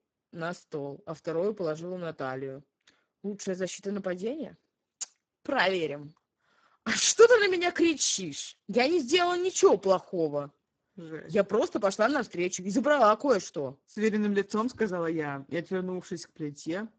на стол, а вторую положила на Лучшая защита нападения? Проверим. А что ты на меня кричишь? Я не сделала ничего плохого. Жесть. Я просто пошла навстречу и забрала кое-что. С лицом сказала я, и отвернувшись к плите,